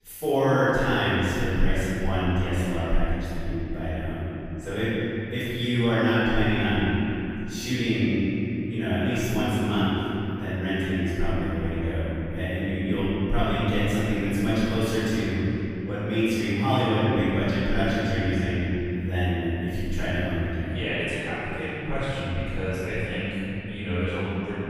four times for the price of one DSLR package that you buy to own. So if, if you are not planning on shooting, you know, at least once a month, then renting is probably the way to go and you you'll probably get something that's much closer to what mainstream Hollywood and big budget productions are using than if you try to own the gear. Yeah, it's a complicated question because I think you know, there's a we're